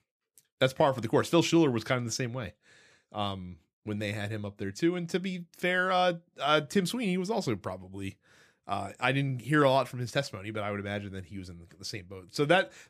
that's par for the course. Phil Schuler was kind of the same way, um, when they had him up there too. And to be fair, uh, uh Tim Sweeney was also probably. Uh, I didn't hear a lot from his testimony, but I would imagine that he was in the, the same boat. So that